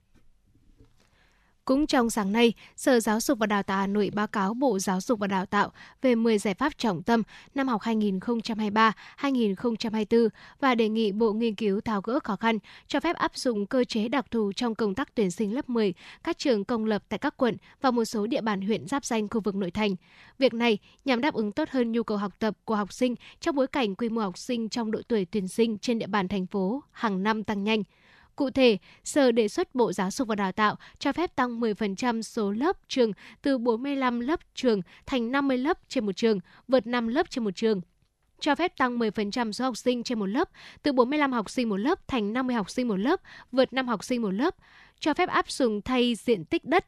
Cũng trong sáng nay, Sở Giáo dục và Đào tạo Hà Nội báo cáo Bộ Giáo dục và Đào tạo về 10 giải pháp trọng tâm năm học 2023-2024 và đề nghị Bộ Nghiên cứu tháo gỡ khó khăn cho phép áp dụng cơ chế đặc thù trong công tác tuyển sinh lớp 10, các trường công lập tại các quận và một số địa bàn huyện giáp danh khu vực nội thành. Việc này nhằm đáp ứng tốt hơn nhu cầu học tập của học sinh trong bối cảnh quy mô học sinh trong độ tuổi tuyển sinh trên địa bàn thành phố hàng năm tăng nhanh. Cụ thể, Sở đề xuất Bộ Giáo dục và Đào tạo cho phép tăng 10% số lớp trường từ 45 lớp trường thành 50 lớp trên một trường, vượt 5 lớp trên một trường. Cho phép tăng 10% số học sinh trên một lớp, từ 45 học sinh một lớp thành 50 học sinh một lớp, vượt 5 học sinh một lớp. Cho phép áp dụng thay diện tích đất